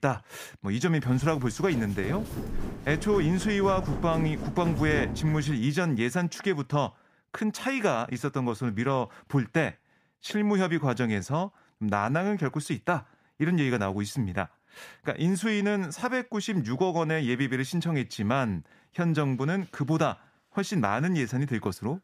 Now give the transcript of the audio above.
뭐 이점이 변수라고 볼 수가 있는데요. 애초 인수위와 국방국방부의 집무실 이전 예산 추계부터 큰 차이가 있었던 것을미 밀어볼 때 실무 협의 과정에서 난항을 겪을 수 있다 이런 얘기가 나오고 있습니다. 그러니까 인수위는 496억 원의 예비비를 신청했지만 현 정부는 그보다 훨씬 많은 예산이 될 것으로